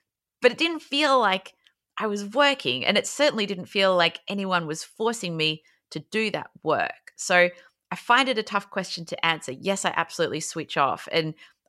But it didn't feel like I was working and it certainly didn't feel like anyone was forcing me to do that work. So I find it a tough question to answer. Yes, I absolutely switch off and